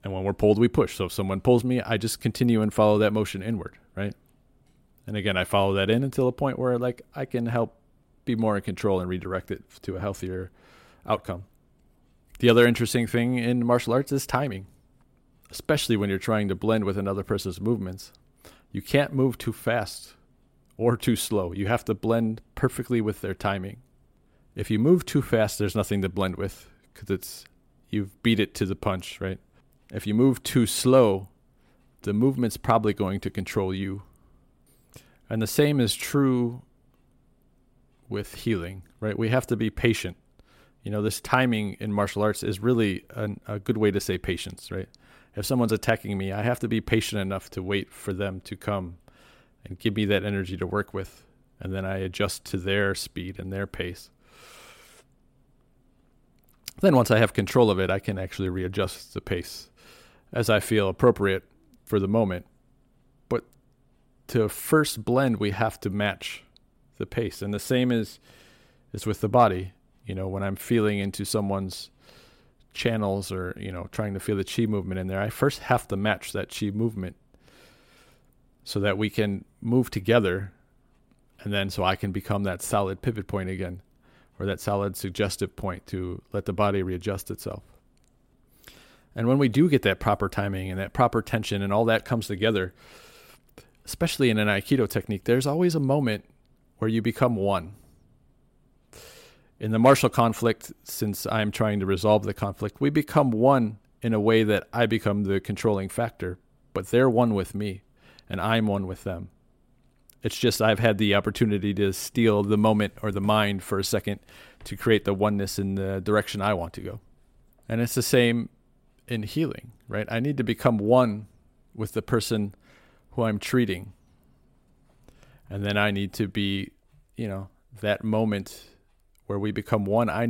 and when we're pulled we push so if someone pulls me i just continue and follow that motion inward right and again i follow that in until a point where like i can help be more in control and redirect it to a healthier outcome the other interesting thing in martial arts is timing especially when you're trying to blend with another person's movements you can't move too fast or too slow. You have to blend perfectly with their timing. If you move too fast, there's nothing to blend with cuz it's you've beat it to the punch, right? If you move too slow, the movement's probably going to control you. And the same is true with healing, right? We have to be patient. You know, this timing in martial arts is really an, a good way to say patience, right? If someone's attacking me, I have to be patient enough to wait for them to come and give me that energy to work with and then i adjust to their speed and their pace then once i have control of it i can actually readjust the pace as i feel appropriate for the moment but to first blend we have to match the pace and the same is is with the body you know when i'm feeling into someone's channels or you know trying to feel the chi movement in there i first have to match that chi movement so that we can move together, and then so I can become that solid pivot point again, or that solid suggestive point to let the body readjust itself. And when we do get that proper timing and that proper tension and all that comes together, especially in an Aikido technique, there's always a moment where you become one. In the martial conflict, since I'm trying to resolve the conflict, we become one in a way that I become the controlling factor, but they're one with me and i'm one with them it's just i've had the opportunity to steal the moment or the mind for a second to create the oneness in the direction i want to go and it's the same in healing right i need to become one with the person who i'm treating and then i need to be you know that moment where we become one i